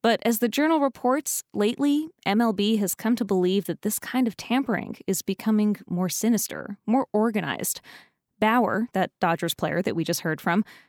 But as the Journal reports, lately, MLB has come to believe that this kind of tampering is becoming more sinister, more organized. Bauer, that Dodgers player that we just heard from,